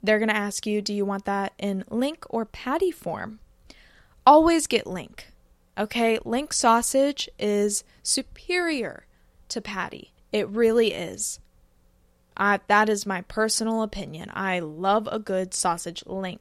they're going to ask you do you want that in link or patty form? Always get link. Okay. Link sausage is superior to patty. It really is. I, that is my personal opinion. I love a good sausage